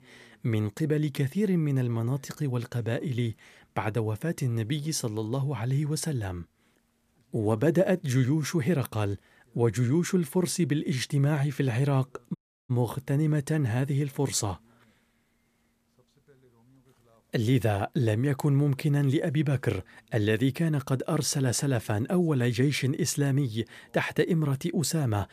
من قبل كثير من المناطق والقبائل بعد وفاه النبي صلى الله عليه وسلم، وبدات جيوش هرقل وجيوش الفرس بالاجتماع في العراق مغتنمه هذه الفرصه. لذا لم يكن ممكنا لابي بكر الذي كان قد ارسل سلفا اول جيش اسلامي تحت امره اسامه